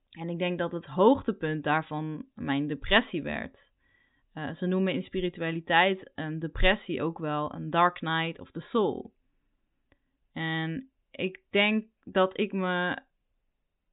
En ik denk dat het hoogtepunt daarvan mijn depressie werd. Uh, ze noemen in spiritualiteit een depressie ook wel een dark night of the soul. En ik denk dat ik me